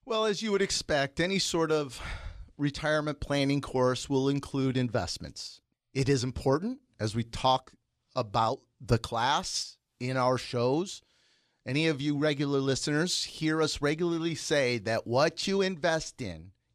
Well, as you would expect, any sort of retirement planning course will include investments. It is important as we talk about the class in our shows. Any of you regular listeners hear us regularly say that what you invest in